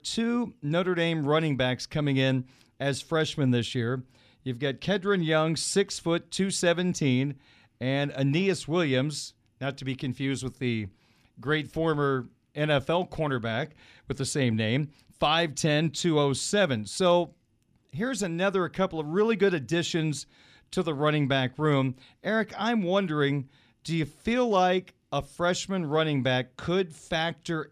two notre dame running backs coming in as freshmen this year you've got kedron young 6'2 17 and aeneas williams not to be confused with the great former nfl cornerback with the same name 510-207 so here's another a couple of really good additions to the running back room eric i'm wondering do you feel like a freshman running back could factor